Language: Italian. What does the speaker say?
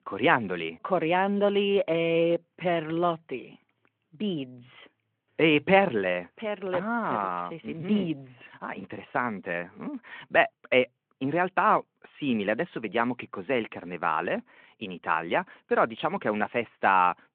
coriandoli. Coriandoli e perlotti. Beads. E perle. Perle. Ah, perle. Sì, sì. Mm-hmm. Beads. Ah, interessante. Beh, e... In realtà simile, adesso vediamo che cos'è il Carnevale in Italia, però diciamo che è una festa